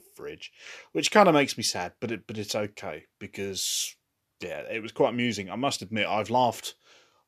fridge. Which kind of makes me sad. But it, but it's okay. Because, yeah, it was quite amusing. I must admit, I've laughed